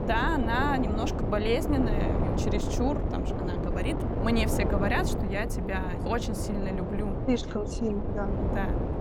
Да, она немножко болезненная, и чересчур, там же она говорит, мне все говорят, что я тебя очень сильно люблю. Слишком сильно, да. Да.